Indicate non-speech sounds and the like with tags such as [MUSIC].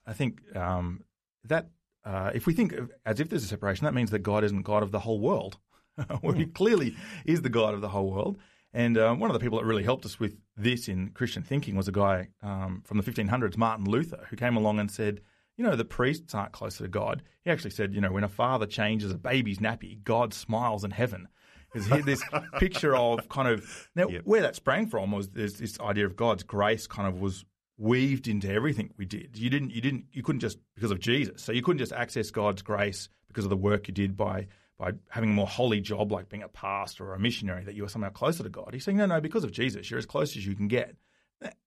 I think um, that. Uh, if we think of, as if there's a separation, that means that God isn't God of the whole world. [LAUGHS] well, he clearly is the God of the whole world. And um, one of the people that really helped us with this in Christian thinking was a guy um, from the 1500s, Martin Luther, who came along and said, you know, the priests aren't closer to God. He actually said, you know, when a father changes a baby's nappy, God smiles in heaven. Because he this [LAUGHS] picture of kind of. Now, yep. where that sprang from was this, this idea of God's grace kind of was. Weaved into everything we did. You didn't. You didn't. You couldn't just because of Jesus. So you couldn't just access God's grace because of the work you did by by having a more holy job, like being a pastor or a missionary, that you were somehow closer to God. He's saying, no, no, because of Jesus, you're as close as you can get,